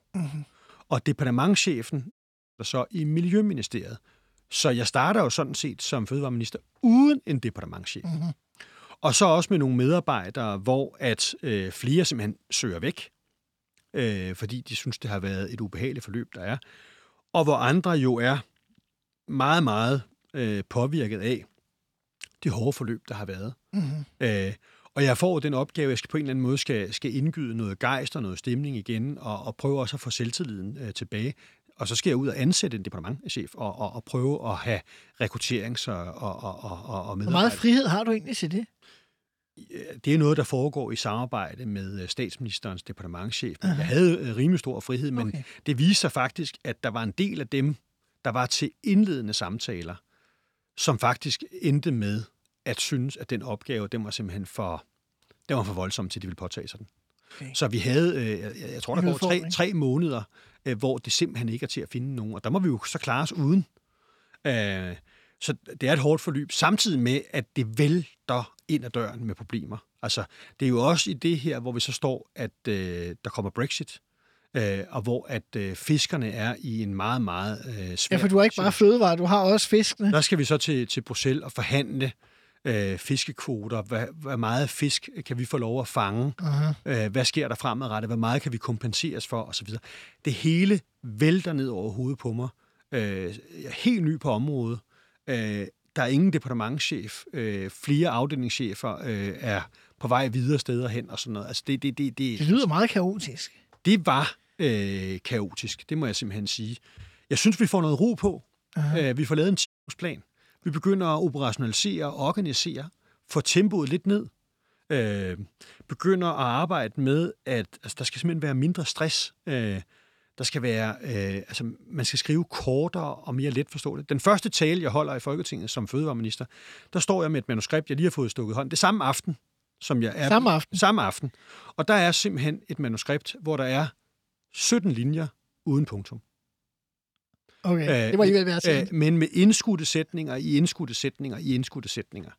Og Departementschefen fortsætter så i Miljøministeriet. Så jeg starter jo sådan set som fødevareminister uden en Departementschef. Mm-hmm. Og så også med nogle medarbejdere, hvor at øh, flere simpelthen søger væk fordi de synes, det har været et ubehageligt forløb, der er. Og hvor andre jo er meget, meget påvirket af det hårde forløb, der har været. Mm-hmm. Og jeg får den opgave, at jeg skal på en eller anden måde skal indgyde noget gejst og noget stemning igen, og prøve også at få selvtilliden tilbage. Og så skal jeg ud og ansætte en departementchef, og prøve at have rekrutterings- og med. Hvor meget frihed har du egentlig til det? Det er noget, der foregår i samarbejde med statsministerens departementschef, jeg havde rimelig stor frihed, men okay. det sig faktisk, at der var en del af dem, der var til indledende samtaler, som faktisk endte med at synes, at den opgave den var simpelthen for den var for voldsom til, at de ville påtage sig den. Okay. Så vi havde. Jeg tror, der går tre, tre måneder, hvor det simpelthen ikke er til at finde nogen. Og der må vi jo så klare os uden. Så det er et hårdt forløb, samtidig med, at det vælter ind ad døren med problemer. Altså, det er jo også i det her, hvor vi så står, at øh, der kommer Brexit, øh, og hvor at øh, fiskerne er i en meget, meget øh, svær situation. Ja, for du har ikke bare fødevare, du har også fiskene. Der skal vi så til til Bruxelles og forhandle øh, fiskekvoter. Hvor hvad, hvad meget fisk kan vi få lov at fange? Øh, hvad sker der fremadrettet? Hvor meget kan vi kompenseres for? Osv. Det hele vælter ned over hovedet på mig. Øh, jeg er helt ny på området. Øh, der er ingen departementschef, øh, flere afdelingschefer øh, er på vej videre steder hen og sådan noget. Altså det, det, det, det, det lyder er, meget kaotisk. Det var øh, kaotisk, det må jeg simpelthen sige. Jeg synes, vi får noget ro på. Uh-huh. Øh, vi får lavet en 10-punktsplan. Vi begynder at operationalisere og organisere. Få tempoet lidt ned. Øh, begynder at arbejde med, at altså, der skal simpelthen være mindre stress. Øh, der skal være, øh, altså man skal skrive kortere og mere let forståeligt. Den første tale jeg holder i Folketinget som fødevareminister, der står jeg med et manuskript jeg lige har fået stukket, hånd, Det samme aften som jeg er, samme aften, samme aften. Og der er simpelthen et manuskript hvor der er 17 linjer uden punktum. Okay. Æh, det må ikke vel være sagt. Men med indskudte sætninger i indskudte sætninger i indskudte sætninger.